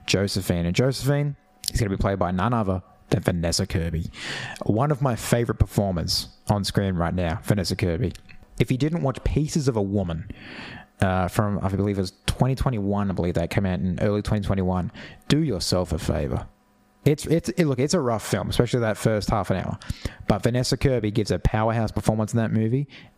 Josephine. And Josephine is going to be played by none other than Vanessa Kirby. One of my favorite performers on screen right now, Vanessa Kirby. If you didn't watch Pieces of a Woman uh, from, I believe it was 2021, I believe that came out in early 2021, do yourself a favor. It's it's it, look. It's a rough film, especially that first half an hour. But Vanessa Kirby gives a powerhouse performance in that movie,